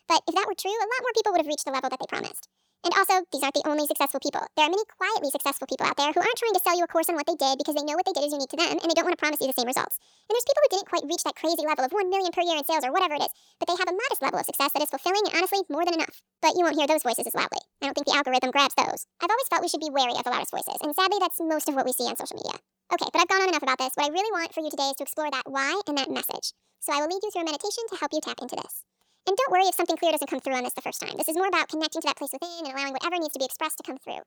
But if that were true a lot more people would have reached the level that they promised. And also these aren't the only successful people. There are many quietly successful people out there who aren't trying to sell you a course on what they did because they know what they did is unique to them and they don't want to promise you the same results. And there's people who didn't quite reach that crazy level of 1 million per year in sales or whatever it is, but they have a modest level of success that is fulfilling and honestly more than enough. But you won't hear those voices as loudly. I don't think the algorithm grabs those. I've always felt we should be wary of the loudest voices, and sadly, that's most of what we see on social media. Okay, but I've gone on enough about this. What I really want for you today is to explore that why and that message. So I will lead you through a meditation to help you tap into this. And don't worry if something clear doesn't come through on this the first time. This is more about connecting to that place within and allowing whatever needs to be expressed to come through.